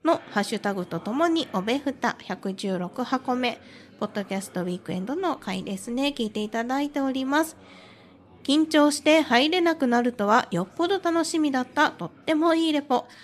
のハッシュタグとともに、おべふた116箱目、ポッドキャストウィークエンドの回ですね。聞いていただいております。緊張して入れなくなるとはよっぽど楽しみだったとってもいいレポ